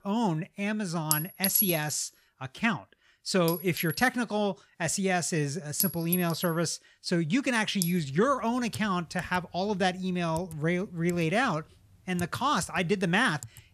own Amazon SES account. So, if you're technical, SES is a simple email service. So, you can actually use your own account to have all of that email re- relayed out. And the cost, I did the math,